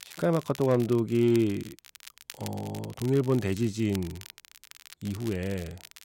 신카이 마카토 감독이 어, 동일본 대지진 이 후에